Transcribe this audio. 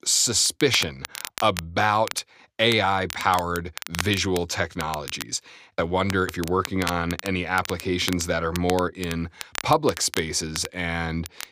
suspicion about ai-powered visual technologies i wonder if you're working on any applications that are more in public spaces and